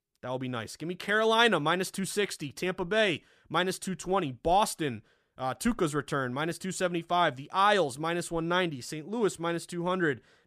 that would be nice give me carolina minus 260 tampa bay minus 220 boston uh, Tuca's return minus two seventy-five. The Isles minus one ninety. St. Louis minus two hundred.